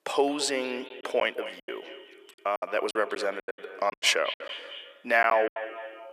point of view uh, that was represented on the show. now,